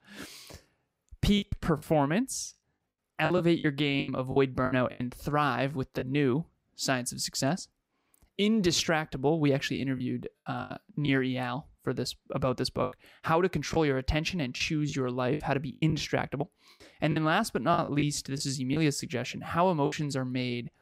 peak performance Elevate your game, avoid burnout, and thrive with the new science of success. Indistractable. We actually interviewed uh, Nir Eyal for this about this book: How to Control Your Attention and Choose Your Life. How to be Indistractable. And then, last but not least, this is Emilia's suggestion: How Emotions Are Made,